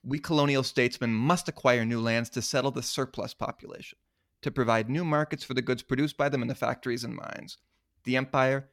we colonial statesmen must acquire new lands to settle the surplus population. To provide new markets for the goods produced by them in the factories and mines. The empire,